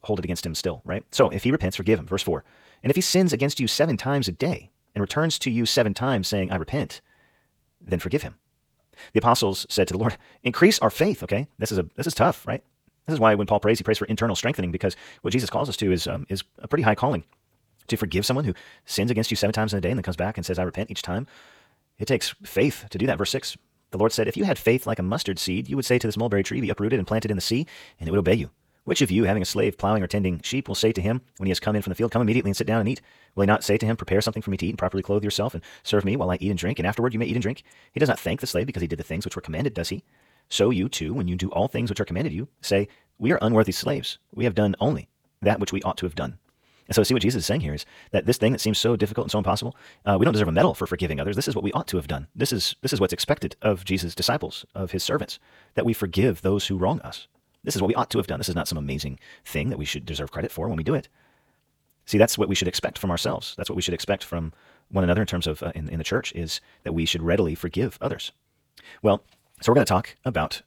hold it against him still. Right? So, if he repents, forgive him. Verse four, and if he sins against you seven times a day, and returns to you 7 times saying I repent then forgive him the apostles said to the lord increase our faith okay this is a this is tough right this is why when paul prays he prays for internal strengthening because what jesus calls us to is um, is a pretty high calling to forgive someone who sins against you 7 times in a day and then comes back and says I repent each time it takes faith to do that. Verse 6. The Lord said, If you had faith like a mustard seed, you would say to this mulberry tree, Be uprooted and planted in the sea, and it would obey you. Which of you, having a slave plowing or tending sheep, will say to him, When he has come in from the field, Come immediately and sit down and eat? Will he not say to him, Prepare something for me to eat, and properly clothe yourself, and serve me while I eat and drink, and afterward you may eat and drink? He does not thank the slave because he did the things which were commanded, does he? so you too when you do all things which are commanded you say we are unworthy slaves we have done only that which we ought to have done and so to see what jesus is saying here is that this thing that seems so difficult and so impossible uh, we don't deserve a medal for forgiving others this is what we ought to have done this is, this is what's expected of jesus disciples of his servants that we forgive those who wrong us this is what we ought to have done. This is not some amazing thing that we should deserve credit for when we do it. See, that's what we should expect from ourselves. That's what we should expect from one another in terms of uh, in, in the church is that we should readily forgive others. Well, so we're going to talk about